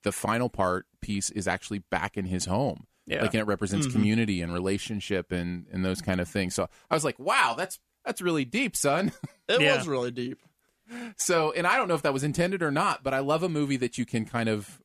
the final part piece is actually back in his home yeah like, and it represents mm-hmm. community and relationship and and those kind of things so i was like wow that's that's really deep, son. it yeah. was really deep. So, and I don't know if that was intended or not, but I love a movie that you can kind of